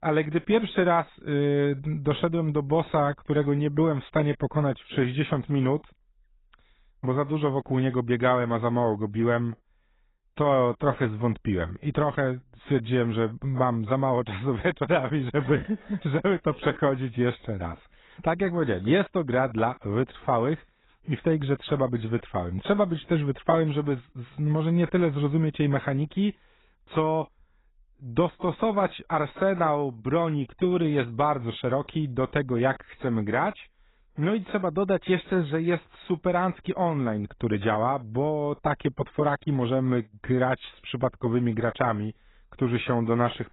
ale gdy pierwszy raz yy, doszedłem do bossa, którego nie byłem w stanie pokonać w 60 minut, bo za dużo wokół niego biegałem, a za mało go biłem, to trochę zwątpiłem i trochę stwierdziłem, że mam za mało czasu wieczorami, żeby, żeby to przechodzić jeszcze raz. Tak jak powiedziałem, jest to gra dla wytrwałych i w tej grze trzeba być wytrwałym. Trzeba być też wytrwałym, żeby z, z, może nie tyle zrozumieć jej mechaniki, co dostosować arsenał broni, który jest bardzo szeroki do tego, jak chcemy grać. No i trzeba dodać jeszcze, że jest superancki online, który działa, bo takie potworaki możemy grać z przypadkowymi graczami, którzy się do naszych